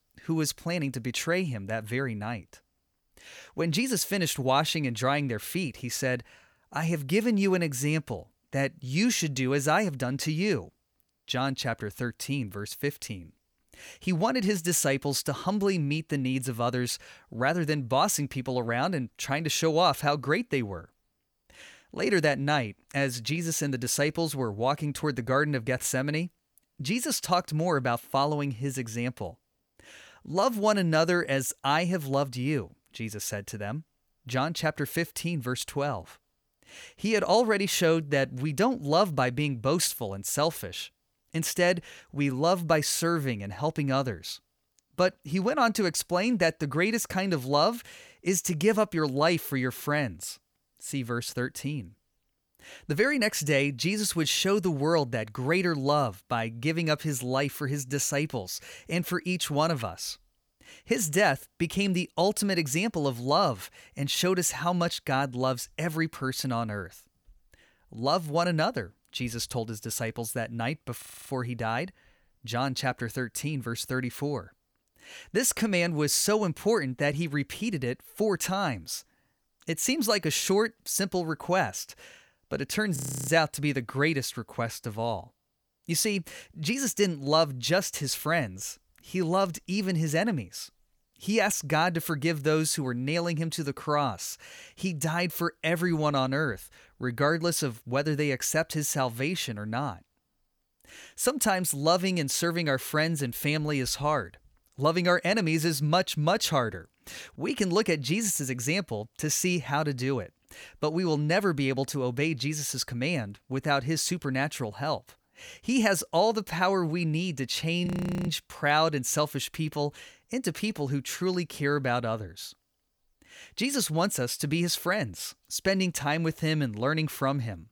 who was planning to betray him that very night. When Jesus finished washing and drying their feet, he said, "I have given you an example that you should do as I have done to you." John chapter 13 verse 15. He wanted his disciples to humbly meet the needs of others rather than bossing people around and trying to show off how great they were. Later that night, as Jesus and the disciples were walking toward the Garden of Gethsemane, Jesus talked more about following his example. "Love one another as I have loved you," Jesus said to them. John chapter 15 verse 12. He had already showed that we don't love by being boastful and selfish. Instead, we love by serving and helping others. But he went on to explain that the greatest kind of love is to give up your life for your friends. See verse 13. The very next day, Jesus would show the world that greater love by giving up his life for his disciples and for each one of us. His death became the ultimate example of love and showed us how much God loves every person on earth. Love one another. Jesus told his disciples that night before he died, John chapter 13 verse 34. This command was so important that he repeated it four times. It seems like a short, simple request, but it turns out to be the greatest request of all. You see, Jesus didn't love just his friends. He loved even his enemies. He asked God to forgive those who were nailing him to the cross. He died for everyone on earth, regardless of whether they accept his salvation or not. Sometimes loving and serving our friends and family is hard. Loving our enemies is much, much harder. We can look at Jesus' example to see how to do it, but we will never be able to obey Jesus' command without his supernatural help. He has all the power we need to change proud and selfish people into people who truly care about others. Jesus wants us to be his friends, spending time with him and learning from him.